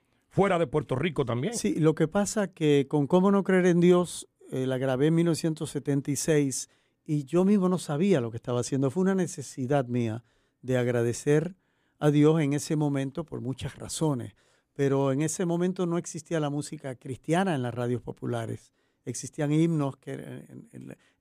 fuera de Puerto Rico también. Sí, lo que pasa que con cómo no creer en Dios eh, la grabé en 1976 y yo mismo no sabía lo que estaba haciendo. Fue una necesidad mía de agradecer a Dios en ese momento por muchas razones. Pero en ese momento no existía la música cristiana en las radios populares. Existían himnos que, eh,